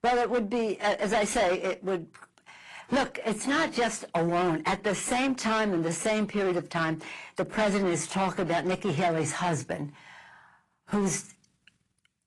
Well, it would be, uh, as I say, it would look, it's not just alone. At the same time, in the same period of time, the president is talking about Nikki Haley's husband, who's